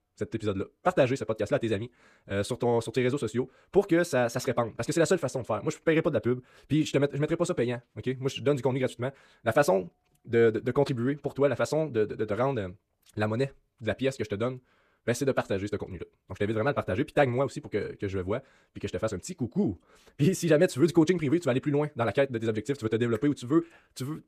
cet épisode-là. Partager ce podcast-là à tes amis euh, sur, ton, sur tes réseaux sociaux pour que ça, ça se répande. Parce que c'est la seule façon de faire. Moi, je ne paierai pas de la pub. Puis je ne met, mettrai pas ça payant. Okay? Moi, je donne du contenu gratuitement. La façon de, de, de contribuer pour toi, la façon de te de, de, de rendre la monnaie, de la pièce que je te donne. Ben, c'est de partager ce contenu-là. Donc, je t'invite vraiment à le partager, puis tague-moi aussi pour que, que je le vois, puis que je te fasse un petit coucou. Puis, si jamais tu veux du coaching privé, tu veux aller plus loin dans la quête de tes objectifs, tu veux te développer ou tu veux, tu veux,